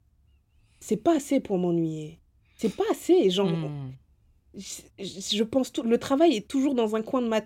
c'est pas assez pour m'ennuyer. C'est pas assez, genre... Mm. On je pense tout le travail est toujours dans un coin de ma